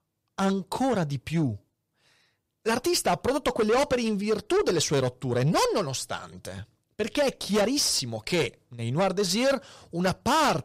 ancora di più? L'artista ha prodotto quelle opere in virtù delle sue rotture, non nonostante... Perché è chiarissimo che nei noir desir una